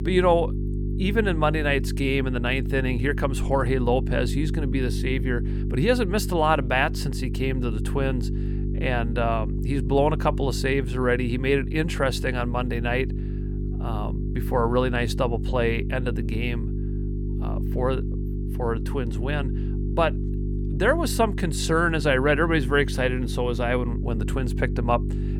but you know Even in Monday night's game in the ninth inning, here comes Jorge Lopez. He's going to be the savior, but he hasn't missed a lot of bats since he came to the Twins, and um, he's blown a couple of saves already. He made it interesting on Monday night um, before a really nice double play end of the game uh, for for the Twins win, but. There was some concern, as I read. Everybody's very excited, and so was I when, when the Twins picked him up